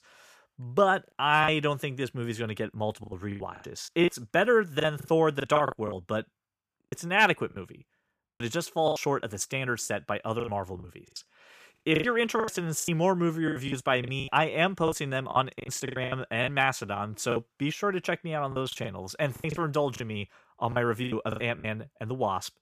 But I don't think this movie is going to get multiple rewatches. It's better than Thor the Dark World, but it's an adequate movie. But it just falls short of the standard set by other Marvel movies. If you're interested in seeing more movie reviews by me, I am posting them on Instagram and Mastodon, so be sure to check me out on those channels. And thanks for indulging me on my review of Ant Man and the Wasp